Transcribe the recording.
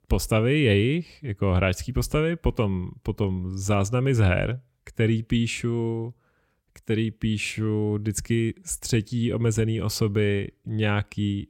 postavy jejich, jako hráčské postavy, potom, potom, záznamy z her, který píšu, který píšu vždycky z třetí omezený osoby nějaký,